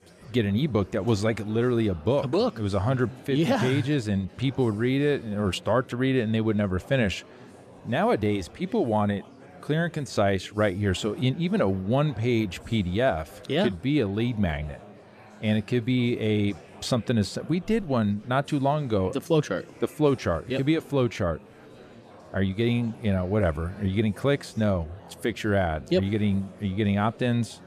get an ebook that was like literally a book a book. it was 150 yeah. pages and people would read it or start to read it and they would never finish nowadays people want it clear and concise right here so in, even a one page pdf yeah. could be a lead magnet and it could be a something as we did one not too long ago the flowchart the flowchart yep. it could be a flowchart are you getting, you know, whatever? Are you getting clicks? No. It's fix your ads. Yep. Are you getting are you getting opt-ins?